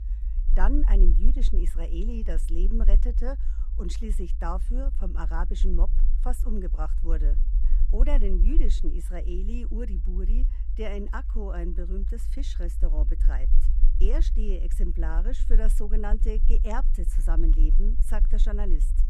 dann einem jüdischen Israeli das Leben rettete und schließlich dafür vom arabischen Mob fast umgebracht wurde oder den jüdischen Israeli Uri Buri, der in Akko ein berühmtes Fischrestaurant betreibt. Er stehe exemplarisch für das sogenannte geerbte Zusammenleben, sagt der Journalist.